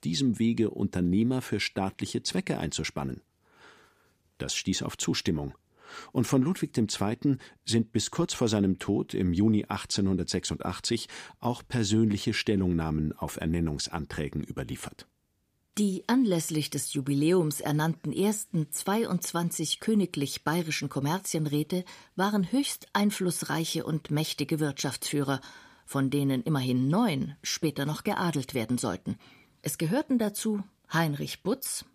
diesem Wege Unternehmer für staatliche Zwecke einzuspannen? Das stieß auf Zustimmung. Und von Ludwig II. sind bis kurz vor seinem Tod im Juni 1886 auch persönliche Stellungnahmen auf Ernennungsanträgen überliefert. Die anlässlich des Jubiläums ernannten ersten 22 königlich-bayerischen Kommerzienräte waren höchst einflussreiche und mächtige Wirtschaftsführer, von denen immerhin neun später noch geadelt werden sollten. Es gehörten dazu Heinrich Butz,